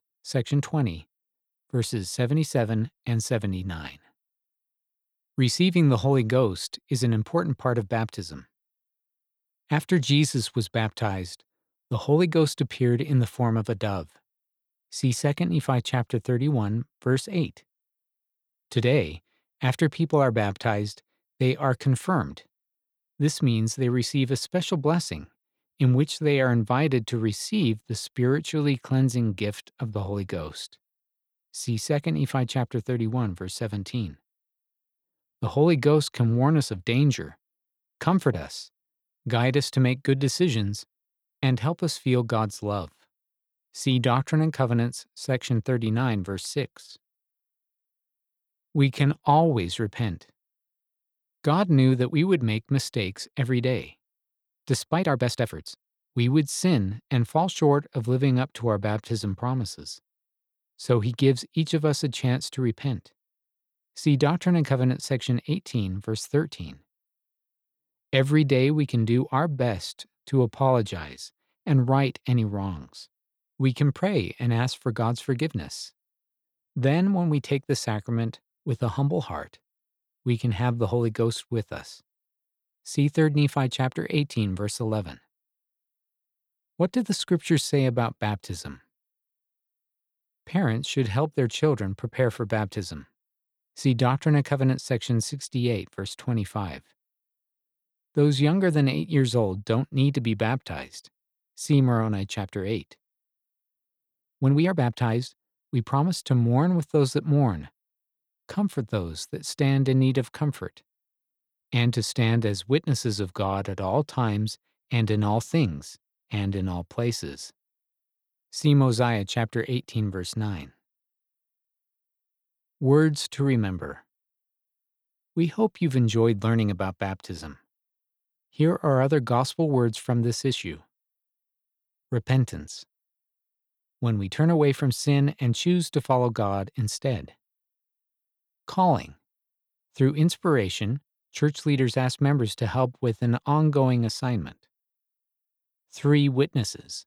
Section 20, verses 77 and 79. Receiving the Holy Ghost is an important part of baptism after jesus was baptized the holy ghost appeared in the form of a dove see 2 ephi chapter 31 verse 8 today after people are baptized they are confirmed this means they receive a special blessing in which they are invited to receive the spiritually cleansing gift of the holy ghost see 2 ephi chapter 31 verse 17 the holy ghost can warn us of danger comfort us Guide us to make good decisions, and help us feel God's love. See Doctrine and Covenants, section 39, verse 6. We can always repent. God knew that we would make mistakes every day. Despite our best efforts, we would sin and fall short of living up to our baptism promises. So He gives each of us a chance to repent. See Doctrine and Covenants, section 18, verse 13. Every day we can do our best to apologize and right any wrongs. We can pray and ask for God's forgiveness. Then when we take the sacrament with a humble heart, we can have the Holy Ghost with us. See Third Nephi chapter 18 verse 11. What did the scriptures say about baptism? Parents should help their children prepare for baptism. See Doctrine and Covenants section 68 verse 25. Those younger than eight years old don't need to be baptized. See Moroni chapter 8. When we are baptized, we promise to mourn with those that mourn, comfort those that stand in need of comfort, and to stand as witnesses of God at all times and in all things and in all places. See Mosiah chapter 18, verse 9. Words to Remember We hope you've enjoyed learning about baptism. Here are other gospel words from this issue. Repentance. When we turn away from sin and choose to follow God instead. Calling. Through inspiration, church leaders ask members to help with an ongoing assignment. Three witnesses.